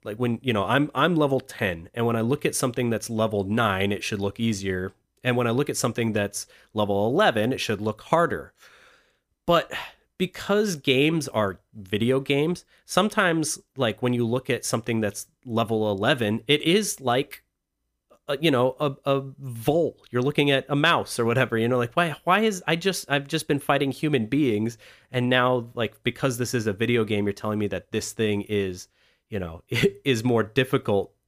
like when you know i'm i'm level 10 and when i look at something that's level 9 it should look easier and when i look at something that's level 11 it should look harder but because games are video games sometimes like when you look at something that's level 11 it is like uh, you know a, a vole you're looking at a mouse or whatever you know like why Why is i just i've just been fighting human beings and now like because this is a video game you're telling me that this thing is you know is more difficult